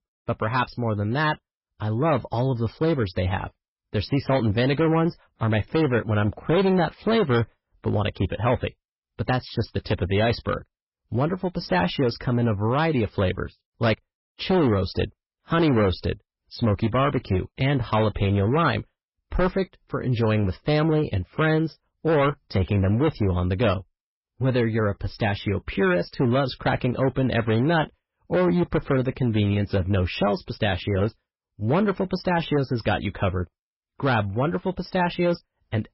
But perhaps more than that, I love all of the flavors they have. Their sea salt and vinegar ones are my favorite when I'm craving that flavor but want to keep it healthy. But that's just the tip of the iceberg. Wonderful pistachios come in a variety of flavors, like chili roasted, honey roasted, smoky barbecue, and jalapeno lime, perfect for enjoying with family and friends or taking them with you on the go. Whether you're a pistachio purist who loves cracking open every nut or you prefer the convenience of no shells pistachios, Wonderful Pistachios has got you covered. Grab Wonderful Pistachios and